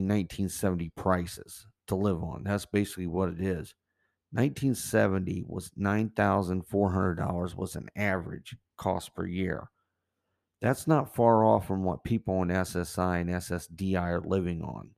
1970 prices to live on that's basically what it is 1970 was $9,400 was an average cost per year that's not far off from what people on ssi and ssdi are living on